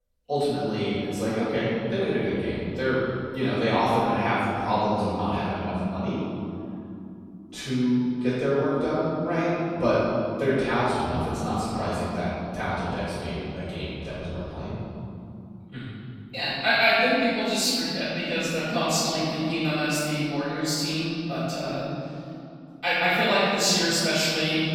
ultimately, it's like, okay, they made a good game. They're you know they often have problems of not having enough money to get their work done right, but they're talented enough, it's not surprising that talented devs made a game that was worth playing. Mm-hmm. Yeah, I, I think people just forget because they're constantly thinking them as the Warriors team, but uh, I I feel like this year especially